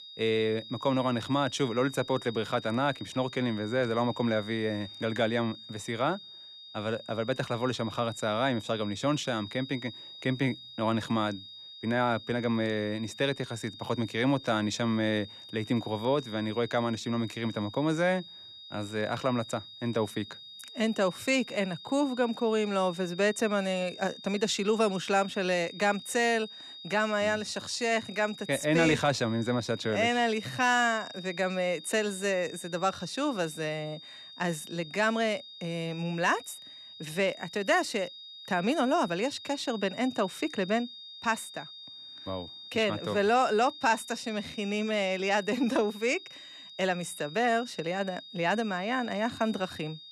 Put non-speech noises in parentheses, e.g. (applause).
Uh, מקום נורא נחמד, שוב, לא לצפות לבריכת ענק עם שנורקלים וזה, זה לא מקום להביא uh, גלגל ים וסירה, אבל, אבל בטח לבוא לשם אחר הצהריים, אפשר גם לישון שם, קמפינג, קמפינג נורא נחמד. פינה, פינה גם uh, נסתרת יחסית, פחות מכירים אותה, אני שם uh, לעיתים קרובות ואני רואה כמה אנשים לא מכירים את המקום הזה, אז uh, אחלה המלצה, אין תאופיק. אין תאופיק, אין עקוב גם קוראים לו, וזה בעצם אני, תמיד השילוב המושלם של גם צל, גם עיין לשכשך, גם תצפית. Okay, אין הליכה שם, אם זה מה שאת שואלת. אין הליכה, (laughs) וגם צל זה, זה דבר חשוב, אז, אז לגמרי אה, מומלץ, ואתה יודע שתאמין או לא, אבל יש קשר בין אין תאופיק לבין פסטה. וואו, נשמע כן, טוב. כן, ולא לא פסטה שמכינים אה, ליד אין תאופיק, אלא מסתבר שליד המעיין היה כאן דרכים.